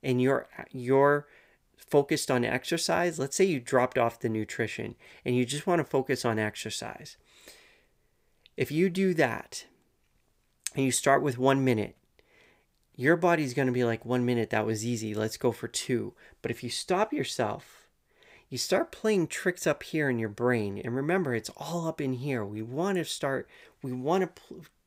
and you're you're focused on exercise, let's say you dropped off the nutrition and you just want to focus on exercise. If you do that. And you start with one minute, your body's gonna be like, one minute, that was easy, let's go for two. But if you stop yourself, you start playing tricks up here in your brain. And remember, it's all up in here. We wanna start, we wanna pl-